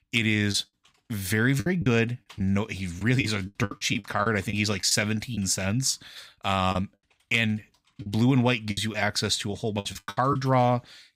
It is very, very good. No, he really is a dirt cheap card. I think he's like seventeen cents. Um, And blue and white gives you access to a whole bunch of card draw,